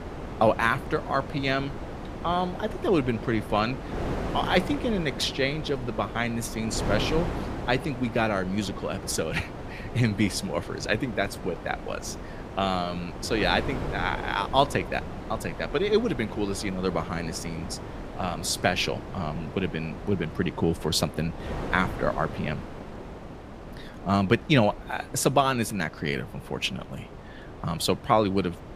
oh after RPM um I think that would have been pretty fun. I think in an exchange of the behind-the-scenes special. I think we got our musical episode in Beast Morphers. I think that's what that was. Um, so yeah, I think I, I'll take that. I'll take that. But it, it would have been cool to see another behind-the-scenes um, special. Um, would have been would have been pretty cool for something after RPM. Um, but you know, Saban isn't that creative, unfortunately. Um, so it probably would have